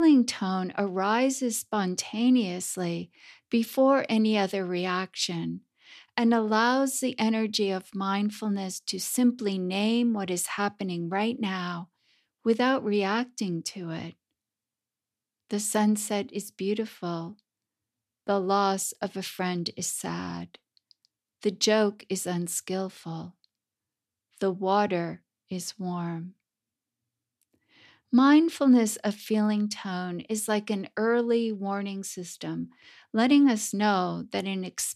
tone arises spontaneously before any other reaction and allows the energy of mindfulness to simply name what is happening right now without reacting to it. The sunset is beautiful. The loss of a friend is sad. The joke is unskillful. The water is warm. Mindfulness of feeling tone is like an early warning system, letting us know that an